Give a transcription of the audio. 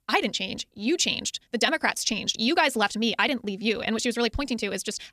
I didn't change. You changed. The Democrats changed. You guys left me. I didn't leave you. And what she was really pointing to is just